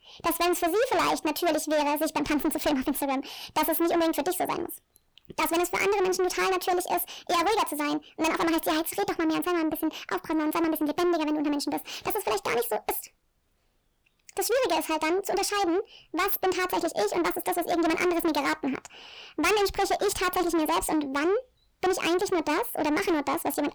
Dass wenn es für sie vielleicht natürlich wäre, sich beim Tanzen zu filmen auf Instagram, dass es nicht unbedingt für dich so sein muss. Dass wenn es für andere Menschen total natürlich ist, eher ruhiger zu sein und dann auf einmal heißt sie, ja, jetzt red doch mal mehr und sei mal ein bisschen aufbrausender und sei mal ein bisschen lebendiger, wenn du unter Menschen bist, dass es das vielleicht gar nicht so ist. Das Schwierige ist halt dann, zu unterscheiden, was bin tatsächlich ich und was ist das, was irgendjemand anderes mir geraten hat. Wann entspreche ich tatsächlich mir selbst und wann bin ich eigentlich nur das oder mache nur das, was jemand